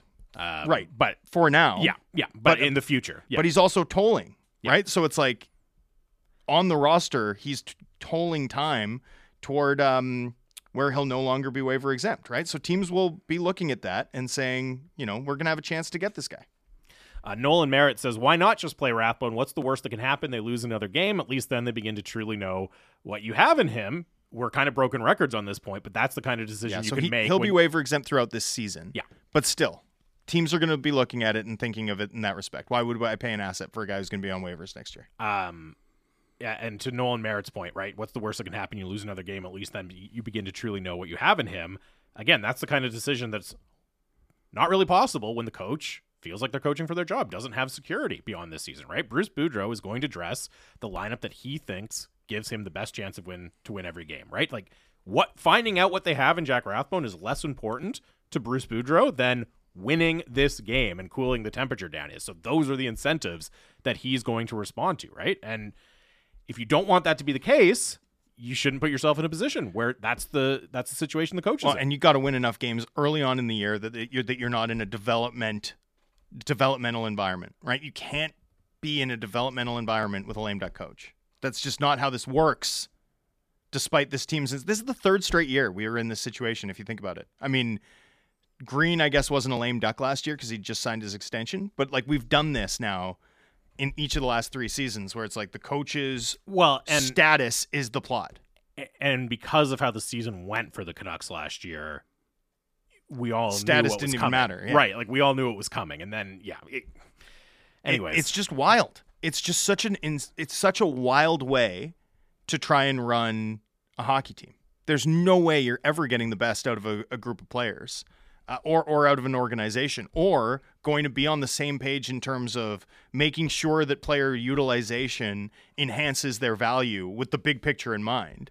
Um, right. But for now. Yeah. Yeah. But, but in the future. Yeah. But he's also tolling. Yeah. Right. So it's like on the roster, he's t- tolling time toward um, where he'll no longer be waiver exempt. Right. So teams will be looking at that and saying, you know, we're going to have a chance to get this guy. Uh, Nolan Merritt says, why not just play Rathbone? What's the worst that can happen? They lose another game. At least then they begin to truly know what you have in him. We're kind of broken records on this point, but that's the kind of decision yeah, you so can he, make. He'll when, be waiver exempt throughout this season. Yeah, but still, teams are going to be looking at it and thinking of it in that respect. Why would I pay an asset for a guy who's going to be on waivers next year? Um, yeah, and to Nolan Merritt's point, right? What's the worst that can happen? You lose another game. At least then you begin to truly know what you have in him. Again, that's the kind of decision that's not really possible when the coach feels like they're coaching for their job, doesn't have security beyond this season, right? Bruce Boudreau is going to dress the lineup that he thinks gives him the best chance of win to win every game, right? Like what finding out what they have in Jack Rathbone is less important to Bruce Boudreau than winning this game and cooling the temperature down is so those are the incentives that he's going to respond to, right? And if you don't want that to be the case, you shouldn't put yourself in a position where that's the that's the situation the coaches. Well, and you've got to win enough games early on in the year that you're that you're not in a development developmental environment, right? You can't be in a developmental environment with a lame duck coach. That's just not how this works. Despite this team, since this is the third straight year we are in this situation. If you think about it, I mean, Green, I guess, wasn't a lame duck last year because he just signed his extension. But like, we've done this now in each of the last three seasons, where it's like the coaches well and, status is the plot. And because of how the season went for the Canucks last year, we all status knew what didn't was even coming. matter, yeah. right? Like we all knew it was coming, and then yeah. It, anyway, it, it's just wild. It's just such an it's such a wild way to try and run a hockey team. There's no way you're ever getting the best out of a, a group of players, uh, or or out of an organization, or going to be on the same page in terms of making sure that player utilization enhances their value with the big picture in mind.